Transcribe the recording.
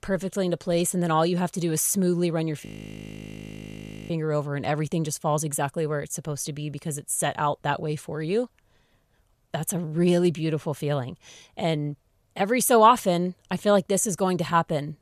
perfectly into place and then all you have to do is smoothly run your finger over and everything just falls exactly where it's supposed to be because it's set out that way for you. That's a really beautiful feeling. And every so often I feel like this is going to happen